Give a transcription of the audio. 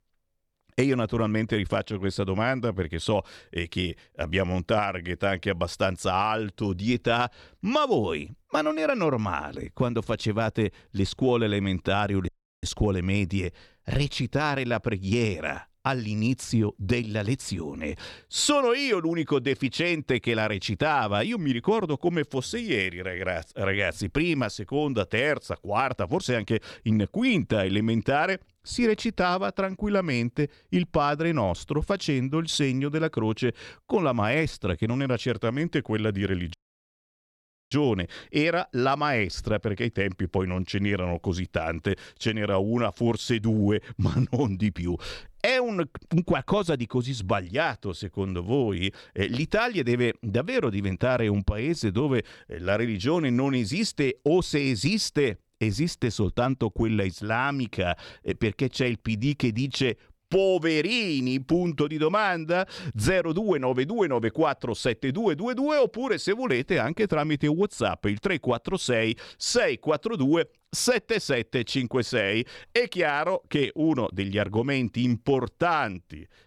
E io naturalmente rifaccio questa domanda perché so eh, che abbiamo un target anche abbastanza alto di età, ma voi, ma non era normale quando facevate le scuole elementari o le scuole medie recitare la preghiera all'inizio della lezione? Sono io l'unico deficiente che la recitava? Io mi ricordo come fosse ieri ragazzi, prima, seconda, terza, quarta, forse anche in quinta elementare si recitava tranquillamente il Padre Nostro facendo il segno della croce con la maestra, che non era certamente quella di religione, era la maestra, perché ai tempi poi non ce n'erano così tante, ce n'era una, forse due, ma non di più. È un qualcosa di così sbagliato secondo voi? L'Italia deve davvero diventare un paese dove la religione non esiste o se esiste? Esiste soltanto quella islamica? Eh, perché c'è il PD che dice Poverini! Punto di domanda 0292947222? Oppure se volete anche tramite WhatsApp il 346-642-7756. È chiaro che uno degli argomenti importanti